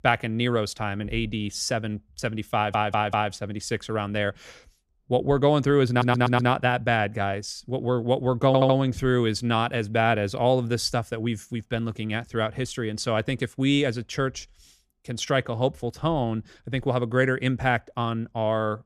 back in nero's time in ad 775 76 around there what we're going through is not that bad guys what we're what we're going through is not as bad as all of this stuff that we've we've been looking at throughout history and so i think if we as a church can strike a hopeful tone, I think will have a greater impact on our